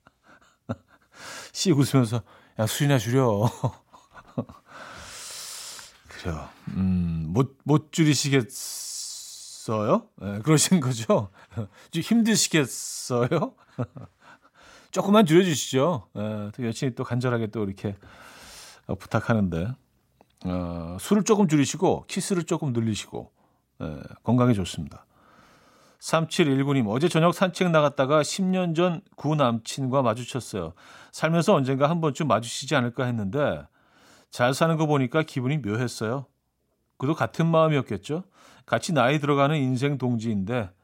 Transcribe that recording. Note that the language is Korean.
씨 웃으면서 야 술이나 줄여. 음, 못, 못 줄이시겠어요? 그러신 거죠? 좀 힘드시겠어요? 조금만 줄여주시죠? 여친이 또 간절하게 또 이렇게 부탁하는데. 어, 술을 조금 줄이시고, 키스를 조금 늘리시고, 건강에 좋습니다. 3719님, 어제 저녁 산책 나갔다가 10년 전 구남친과 마주쳤어요. 살면서 언젠가 한 번쯤 마주치지 않을까 했는데, 잘 사는 거 보니까 기분이 묘했어요. 그도 같은 마음이었겠죠. 같이 나이 들어가는 인생 동지인데